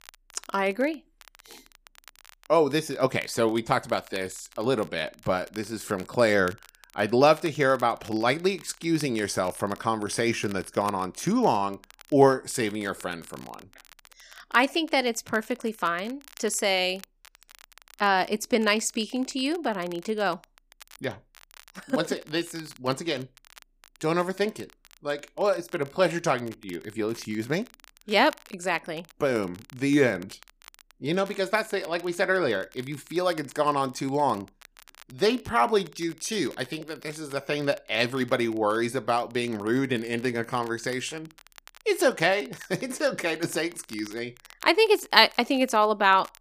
i agree oh this is okay so we talked about this a little bit but this is from claire i'd love to hear about politely excusing yourself from a conversation that's gone on too long or saving your friend from one i think that it's perfectly fine to say uh, it's been nice speaking to you but i need to go yeah once a, this is once again don't overthink it like oh it's been a pleasure talking to you if you'll excuse me yep exactly boom the end you know because that's the, like we said earlier if you feel like it's gone on too long they probably do too. I think that this is the thing that everybody worries about being rude and ending a conversation. It's okay. It's okay to say excuse me. I think it's I, I think it's all about